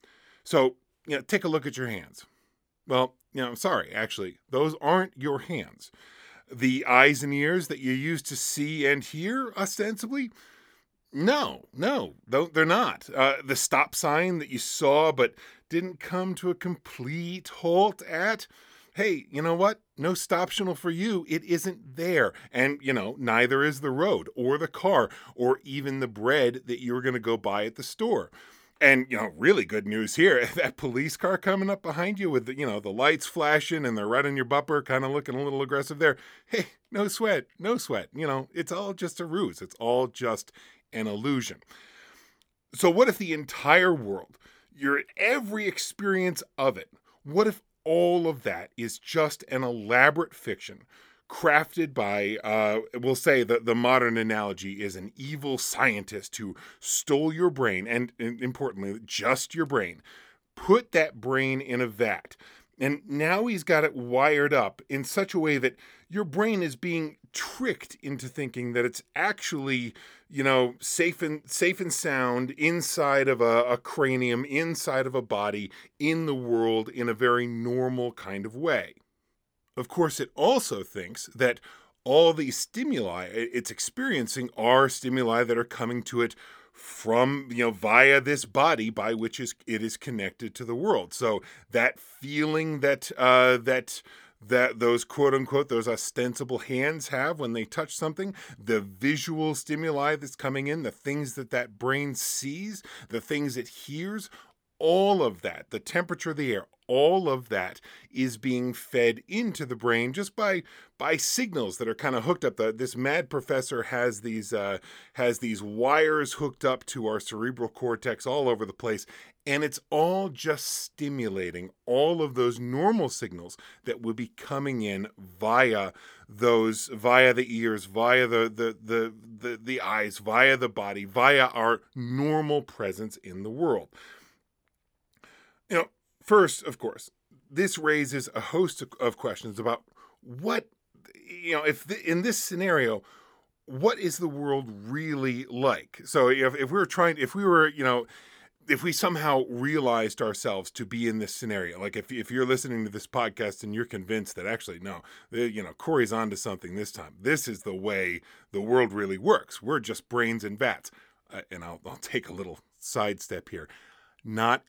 So you know, take a look at your hands. Well, you know, sorry, actually, those aren't your hands. The eyes and ears that you used to see and hear ostensibly? No, no, they're not. Uh, the stop sign that you saw but didn't come to a complete halt at? Hey, you know what? No stop signal for you. It isn't there. And, you know, neither is the road or the car or even the bread that you're going to go buy at the store. And you know, really good news here—that police car coming up behind you with the, you know the lights flashing and they're right on your bumper, kind of looking a little aggressive there. Hey, no sweat, no sweat. You know, it's all just a ruse. It's all just an illusion. So, what if the entire world, your every experience of it, what if all of that is just an elaborate fiction? crafted by uh, we'll say that the modern analogy is an evil scientist who stole your brain and importantly, just your brain. Put that brain in a vat and now he's got it wired up in such a way that your brain is being tricked into thinking that it's actually you know safe and safe and sound inside of a, a cranium, inside of a body, in the world in a very normal kind of way. Of course, it also thinks that all these stimuli it's experiencing are stimuli that are coming to it from, you know, via this body by which is, it is connected to the world. So that feeling that, uh, that, that those quote unquote, those ostensible hands have when they touch something, the visual stimuli that's coming in, the things that that brain sees, the things it hears. All of that, the temperature of the air, all of that is being fed into the brain just by by signals that are kind of hooked up. The, this mad professor has these uh, has these wires hooked up to our cerebral cortex all over the place, and it's all just stimulating all of those normal signals that will be coming in via those, via the ears, via the the the, the the the eyes, via the body, via our normal presence in the world. You know, first, of course, this raises a host of, of questions about what, you know, if the, in this scenario, what is the world really like? So you know, if, if we were trying, if we were, you know, if we somehow realized ourselves to be in this scenario, like if, if you're listening to this podcast and you're convinced that actually, no, the, you know, Corey's onto something this time. This is the way the world really works. We're just brains and bats. Uh, and I'll, I'll take a little sidestep here not